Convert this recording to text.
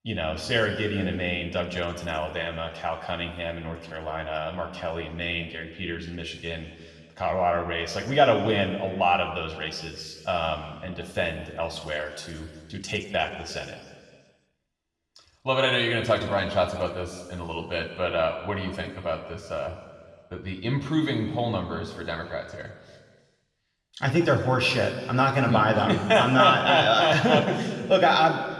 you know sarah gideon in maine doug jones in alabama cal cunningham in north carolina mark kelly in maine gary peters in michigan Colorado race. Like we got to win a lot of those races, um, and defend elsewhere to, to take back the Senate. Love it. I know you're going to talk to Brian Schatz about this in a little bit, but, uh, what do you think about this? Uh, the, the, improving poll numbers for Democrats here? I think they're horse shit. I'm not going to buy them. I'm not, I, I, look, I, I'm,